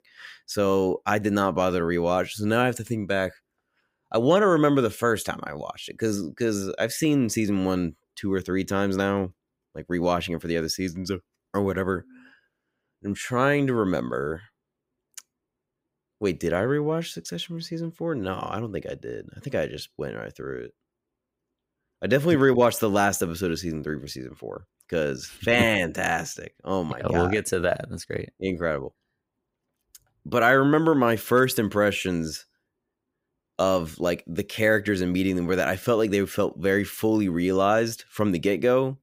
So I did not bother to rewatch. So now I have to think back. I want to remember the first time I watched it because cause I've seen season one two or three times now, like rewatching it for the other seasons or, or whatever. I'm trying to remember. Wait, did I rewatch Succession for season four? No, I don't think I did. I think I just went right through it. I definitely rewatched the last episode of season three for season four. Cause fantastic. Oh my yeah, god. We'll get to that. That's great. Incredible. But I remember my first impressions of like the characters and meeting them were that I felt like they felt very fully realized from the get-go,